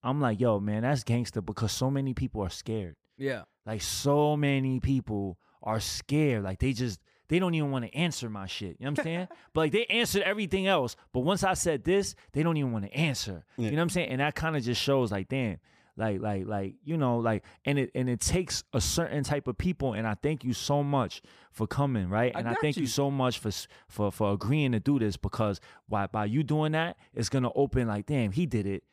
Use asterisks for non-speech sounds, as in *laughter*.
I'm like, yo, man, that's gangster because so many people are scared. Yeah, like so many people are scared. Like they just, they don't even want to answer my shit. You know what I'm *laughs* saying? But like they answered everything else. But once I said this, they don't even want to answer. Yeah. You know what I'm saying? And that kind of just shows, like, damn, like, like, like, you know, like, and it, and it takes a certain type of people. And I thank you so much for coming, right? And I, I thank you. you so much for, for, for agreeing to do this because why? By, by you doing that, it's gonna open, like, damn, he did it.